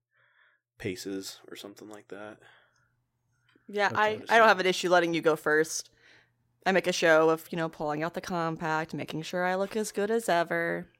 paces or something like that. Yeah, okay, I, I, I don't have an issue letting you go first. I make a show of, you know, pulling out the compact, making sure I look as good as ever.